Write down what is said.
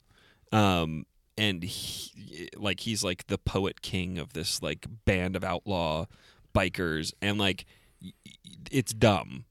um and he, like he's like the poet king of this like band of outlaw bikers and like it's dumb